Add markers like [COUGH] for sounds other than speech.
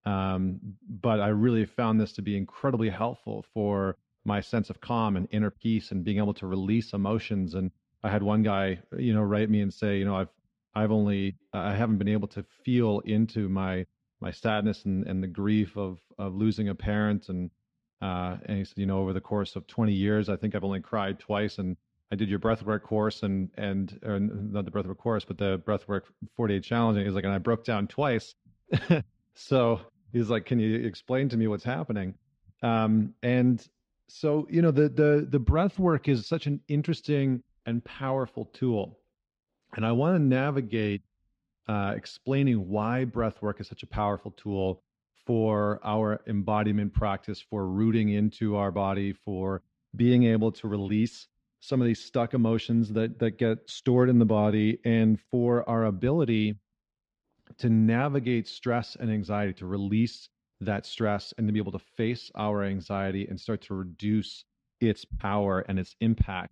but I really found this to be incredibly helpful for my sense of calm and inner peace and being able to release emotions. And I had one guy, you know, write me and say, you know, I've, I've only, uh, I haven't been able to feel into my, my sadness and, and the grief of of losing a parent and uh, and he said you know over the course of twenty years I think I've only cried twice and I did your breathwork course and and not the breathwork course but the breathwork forty eight challenge and he's like and I broke down twice [LAUGHS] so he's like can you explain to me what's happening Um, and so you know the the the breathwork is such an interesting and powerful tool and I want to navigate. Uh, explaining why breath work is such a powerful tool for our embodiment practice for rooting into our body for being able to release some of these stuck emotions that that get stored in the body and for our ability to navigate stress and anxiety to release that stress and to be able to face our anxiety and start to reduce its power and its